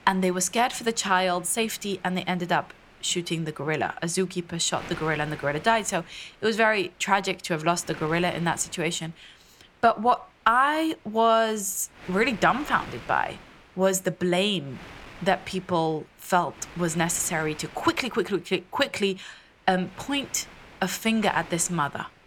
and they were scared for the child's safety and they ended up shooting the gorilla a zookeeper shot the gorilla and the gorilla died so it was very tragic to have lost the gorilla in that situation but what i was really dumbfounded by was the blame that people felt was necessary to quickly quickly quickly quickly um, point a finger at this mother